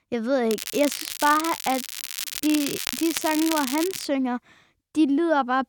Jeg ved ikke. Jeg synes bare, at de, de sange, hvor han synger, de lyder bare